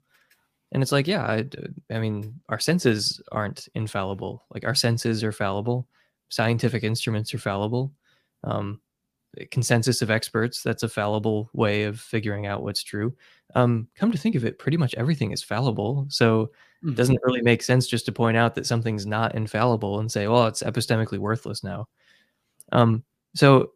And it's like, yeah, I, I mean, our senses aren't infallible. Like our senses are fallible. Scientific instruments are fallible. Um, consensus of experts, that's a fallible way of figuring out what's true. Um, come to think of it, pretty much everything is fallible. So mm-hmm. it doesn't really make sense just to point out that something's not infallible and say, well, it's epistemically worthless now. Um, so